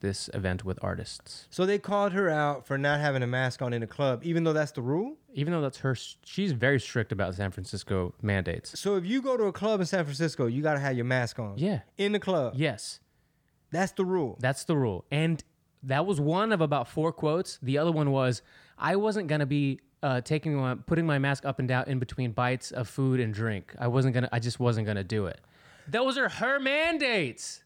this event with artists so they called her out for not having a mask on in a club even though that's the rule even though that's her she's very strict about san francisco mandates so if you go to a club in san francisco you gotta have your mask on yeah in the club yes that's the rule that's the rule and that was one of about four quotes. The other one was, I wasn't going to be uh, taking, uh, putting my mask up and down in between bites of food and drink. I, wasn't gonna, I just wasn't going to do it. Those are her mandates.